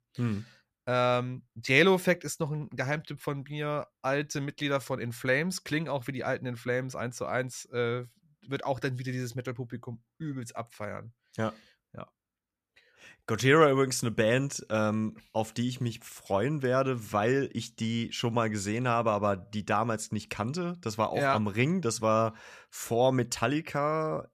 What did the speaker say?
Ähm, effekt ist noch ein Geheimtipp von mir. Alte Mitglieder von In Flames, klingen auch wie die alten In Flames 1 zu 1, äh, wird auch dann wieder dieses Metal-Publikum übelst abfeiern. Ja. ja ist übrigens eine Band, ähm auf die ich mich freuen werde, weil ich die schon mal gesehen habe, aber die damals nicht kannte. Das war auch ja. am Ring, das war vor Metallica,